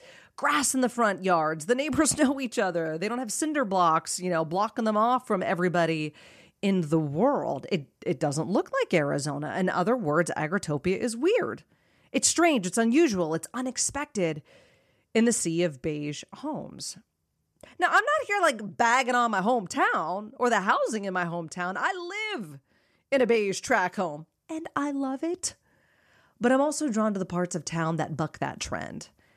grass in the front yards. The neighbors know each other. They don't have cinder blocks, you know, blocking them off from everybody. In the world, it, it doesn't look like Arizona. In other words, agrotopia is weird. It's strange, it's unusual, it's unexpected in the sea of beige homes. Now, I'm not here like bagging on my hometown or the housing in my hometown. I live in a beige track home, and I love it. But I'm also drawn to the parts of town that buck that trend,